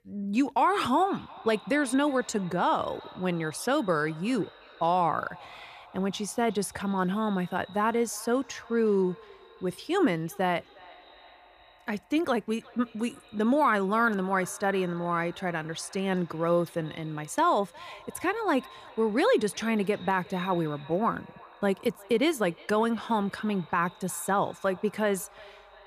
you are home, like, there's nowhere to go when you're sober, you are. And when she said just come on home, I thought that is so true with humans that I think like we we the more I learn the more I study and the more I try to understand growth and and myself, it's kind of like we're really just trying to get back to how we were born. Like it's it is like going home, coming back to self, like because